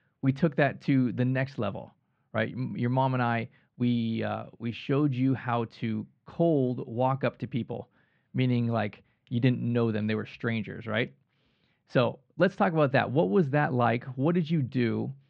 we took that to the next level, right? Your mom and I we uh, we showed you how to cold walk up to people, meaning like you didn't know them; they were strangers, right? So let's talk about that. What was that like? What did you do?